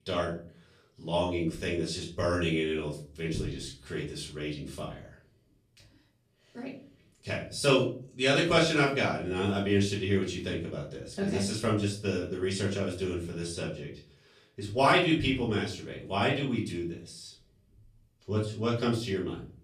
dart Longing thing that's just burning, and it'll eventually just create this raging fire. Right. Okay. So the other question I've got, and I, I'd be interested to hear what you think about this, because okay. this is from just the, the research I was doing for this subject, is why do people masturbate? Why do we do this? What's what comes to your mind?